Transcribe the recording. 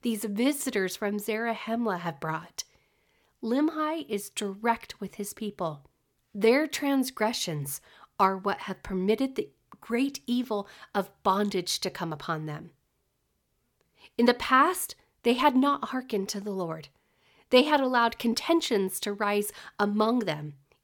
these visitors from Zarahemla have brought. Limhi is direct with his people. Their transgressions are what have permitted the great evil of bondage to come upon them. In the past, they had not hearkened to the Lord, they had allowed contentions to rise among them,